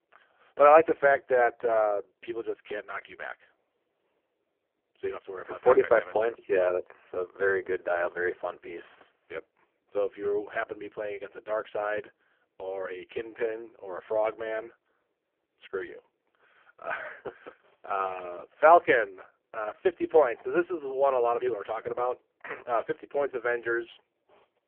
but i like the fact that uh, people just can't knock you back. so you don't have to worry about it. For 45 points, damage. yeah, that's a very good dial, very fun piece. yep. so if you happen to be playing against a dark side or a kinpin or a frogman, screw you. Uh, uh, falcon, uh, 50 points. Now this is one a lot of people are talking about. Uh, 50 points avengers.